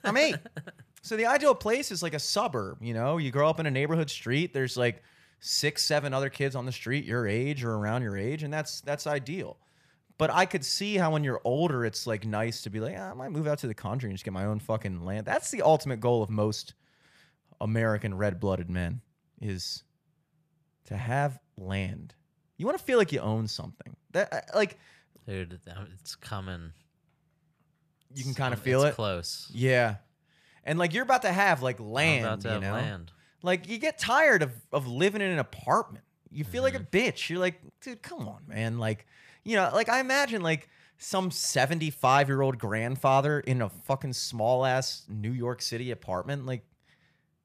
I'm eight. So the ideal place is like a suburb, you know. You grow up in a neighborhood street. There's like six, seven other kids on the street your age or around your age, and that's that's ideal. But I could see how when you're older, it's like nice to be like ah, I might move out to the country and just get my own fucking land. That's the ultimate goal of most American red blooded men is to have land. You want to feel like you own something. That like, dude, it's coming. You can kind of feel it's it. Close. Yeah. And like you're about to have like land. I'm about to you have know, land. like you get tired of, of living in an apartment. You feel mm-hmm. like a bitch. You're like, dude, come on, man. Like, you know, like I imagine like some 75 year old grandfather in a fucking small ass New York City apartment. Like,